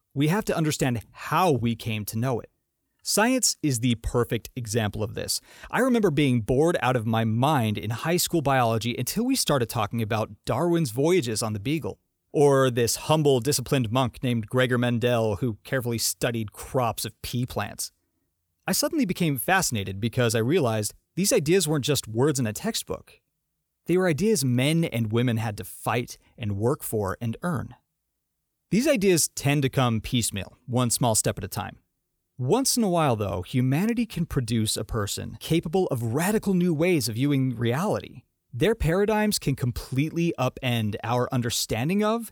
we have to understand how we came to know it. Science is the perfect example of this. I remember being bored out of my mind in high school biology until we started talking about Darwin's voyages on the Beagle, or this humble, disciplined monk named Gregor Mendel who carefully studied crops of pea plants. I suddenly became fascinated because I realized these ideas weren't just words in a textbook. They were ideas men and women had to fight and work for and earn. These ideas tend to come piecemeal, one small step at a time. Once in a while, though, humanity can produce a person capable of radical new ways of viewing reality. Their paradigms can completely upend our understanding of